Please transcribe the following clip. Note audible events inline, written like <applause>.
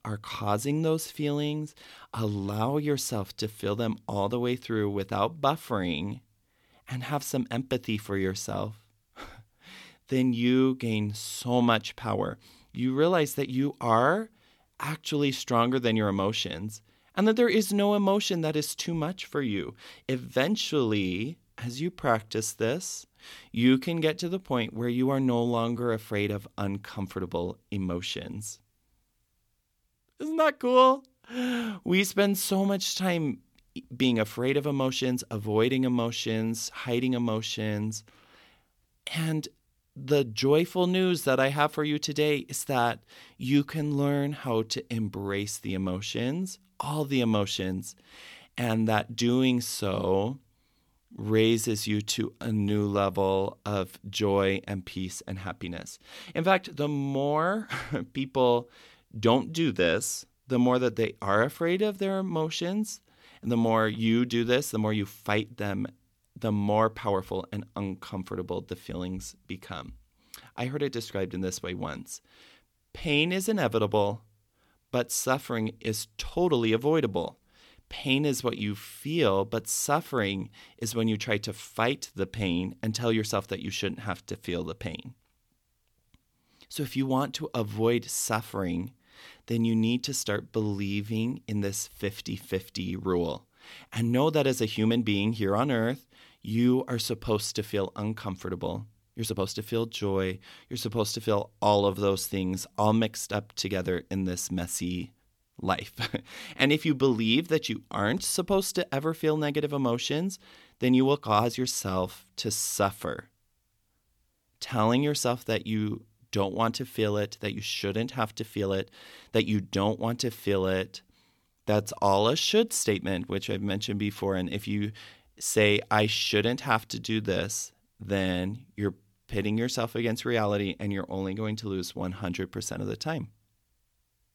are causing those feelings, allow yourself to feel them all the way through without buffering, and have some empathy for yourself, <laughs> then you gain so much power. You realize that you are actually stronger than your emotions and that there is no emotion that is too much for you. Eventually, as you practice this, you can get to the point where you are no longer afraid of uncomfortable emotions. Isn't that cool? We spend so much time being afraid of emotions, avoiding emotions, hiding emotions. And the joyful news that I have for you today is that you can learn how to embrace the emotions, all the emotions, and that doing so. Raises you to a new level of joy and peace and happiness. In fact, the more people don't do this, the more that they are afraid of their emotions, and the more you do this, the more you fight them, the more powerful and uncomfortable the feelings become. I heard it described in this way once pain is inevitable, but suffering is totally avoidable. Pain is what you feel, but suffering is when you try to fight the pain and tell yourself that you shouldn't have to feel the pain. So, if you want to avoid suffering, then you need to start believing in this 50 50 rule. And know that as a human being here on earth, you are supposed to feel uncomfortable. You're supposed to feel joy. You're supposed to feel all of those things all mixed up together in this messy. Life. And if you believe that you aren't supposed to ever feel negative emotions, then you will cause yourself to suffer. Telling yourself that you don't want to feel it, that you shouldn't have to feel it, that you don't want to feel it. That's all a should statement, which I've mentioned before. And if you say, I shouldn't have to do this, then you're pitting yourself against reality and you're only going to lose 100% of the time.